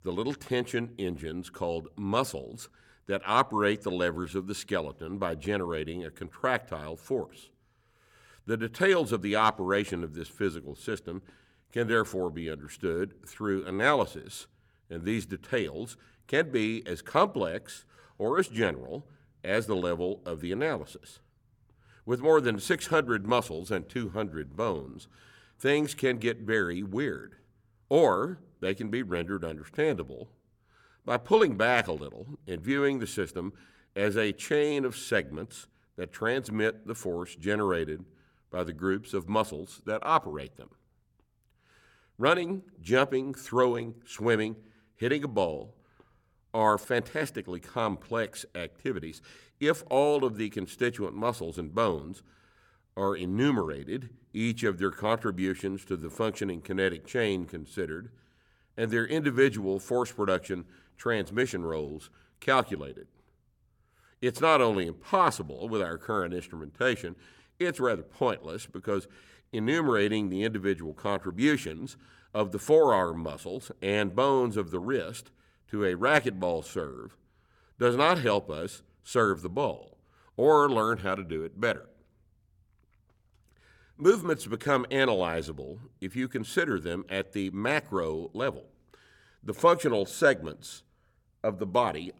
the little tension engines called muscles that operate the levers of the skeleton by generating a contractile force the details of the operation of this physical system can therefore be understood through analysis and these details can be as complex or as general as the level of the analysis with more than 600 muscles and 200 bones things can get very weird or they can be rendered understandable by pulling back a little and viewing the system as a chain of segments that transmit the force generated by the groups of muscles that operate them. Running, jumping, throwing, swimming, hitting a ball are fantastically complex activities if all of the constituent muscles and bones are enumerated, each of their contributions to the functioning kinetic chain considered. And their individual force production transmission roles calculated. It's not only impossible with our current instrumentation, it's rather pointless because enumerating the individual contributions of the forearm muscles and bones of the wrist to a racquetball serve does not help us serve the ball or learn how to do it better. Movements become analyzable if you consider them at the macro level, the functional segments of the body